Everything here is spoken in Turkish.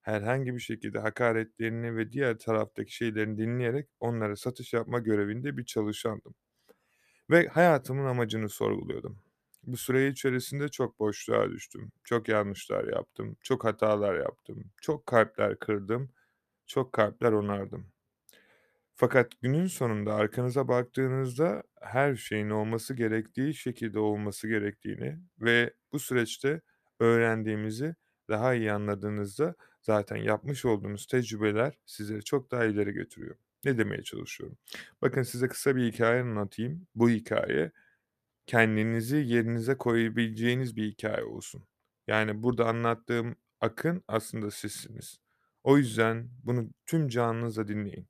herhangi bir şekilde hakaretlerini ve diğer taraftaki şeylerini dinleyerek onlara satış yapma görevinde bir çalışandım. Ve hayatımın amacını sorguluyordum. Bu süre içerisinde çok boşluğa düştüm, çok yanlışlar yaptım, çok hatalar yaptım, çok kalpler kırdım, çok kalpler onardım. Fakat günün sonunda arkanıza baktığınızda her şeyin olması gerektiği şekilde olması gerektiğini ve bu süreçte öğrendiğimizi daha iyi anladığınızda zaten yapmış olduğunuz tecrübeler size çok daha ileri götürüyor. Ne demeye çalışıyorum? Bakın size kısa bir hikaye anlatayım. Bu hikaye kendinizi yerinize koyabileceğiniz bir hikaye olsun. Yani burada anlattığım akın aslında sizsiniz. O yüzden bunu tüm canınızla dinleyin.